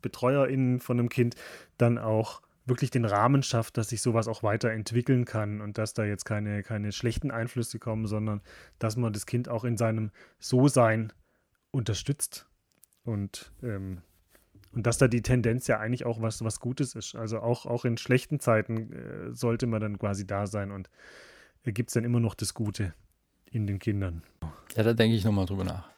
BetreuerIn von einem Kind dann auch wirklich den Rahmen schafft, dass sich sowas auch weiterentwickeln kann und dass da jetzt keine, keine schlechten Einflüsse kommen, sondern dass man das Kind auch in seinem So-Sein unterstützt. Und, ähm, und dass da die Tendenz ja eigentlich auch was, was Gutes ist. Also, auch, auch in schlechten Zeiten äh, sollte man dann quasi da sein und äh, gibt es dann immer noch das Gute in den Kindern. Ja, da denke ich nochmal drüber nach.